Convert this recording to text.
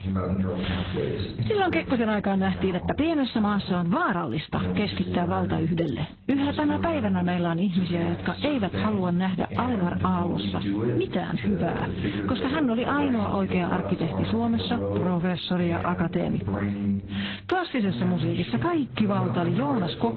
Silloin Kekkosen aikaan nähtiin, että pienessä maassa on vaarallista keskittää valta yhdelle. Yhä tänä päivänä meillä on ihmisiä, jotka eivät halua nähdä Alvar Aallossa mitään hyvää, koska hän oli ainoa oikea arkkitehti Suomessa, professori ja akateemikko. Klassisessa musiikissa kaikki valta oli Joonas